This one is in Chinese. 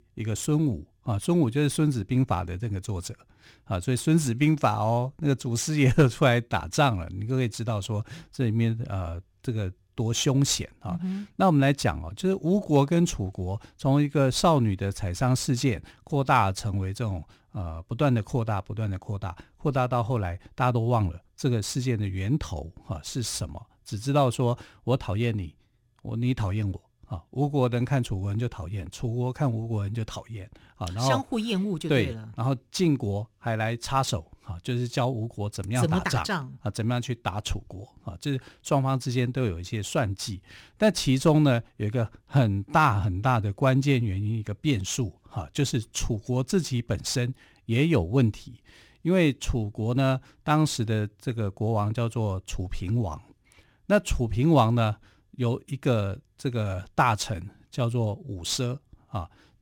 一个孙武。啊，孙武就是《孙子兵法》的这个作者啊，所以《孙子兵法》哦，那个祖师爷都出来打仗了，你就可以知道说这里面啊、呃，这个多凶险啊、嗯。那我们来讲哦，就是吴国跟楚国从一个少女的采桑事件扩大成为这种呃不断的扩大，不断的扩大，扩大到后来大家都忘了这个事件的源头哈、啊、是什么，只知道说我讨厌你，我你讨厌我。吴国人看楚国人就讨厌，楚国看吴国人就讨厌啊，然后相互厌恶就对了。对然后晋国还来插手，哈，就是教吴国怎么样打仗,打仗啊，怎么样去打楚国啊，这、就是双方之间都有一些算计。但其中呢，有一个很大很大的关键原因，一个变数哈、啊，就是楚国自己本身也有问题，因为楚国呢，当时的这个国王叫做楚平王，那楚平王呢？有一个这个大臣叫做伍奢啊